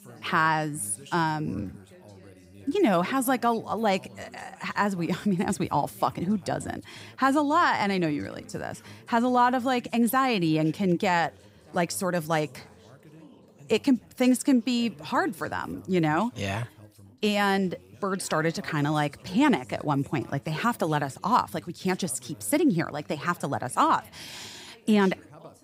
has um you know has like a like as we i mean as we all fucking who doesn't has a lot and i know you relate to this has a lot of like anxiety and can get like sort of like it can things can be hard for them you know yeah and started to kind of like panic at one point like they have to let us off like we can't just keep sitting here like they have to let us off and